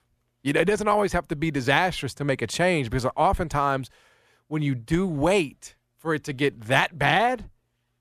You know, it doesn't always have to be disastrous to make a change, because oftentimes, when you do wait for it to get that bad,